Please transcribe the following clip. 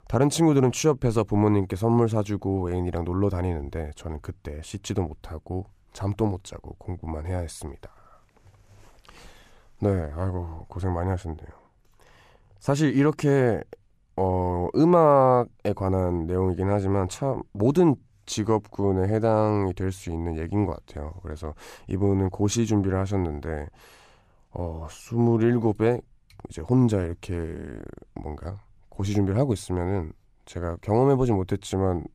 다른 친구들은 취업해서 부모님께 선물 사주고 애인이랑 놀러 다니는데 저는 그때 씻지도 못하고 잠도 못 자고 공부만 해야 했습니다. 네 아이고 고생 많이 하셨네요. 사실 이렇게 어 음악에 관한 내용이긴 하지만 참 모든 직업군에 해당이 될수 있는 얘기인 것 같아요. 그래서 이분은 고시 준비를 하셨는데 어7물일곱 이제 혼자 이렇게 뭔가 고시 준비를 하고 있으면은 제가 경험해보진 못했지만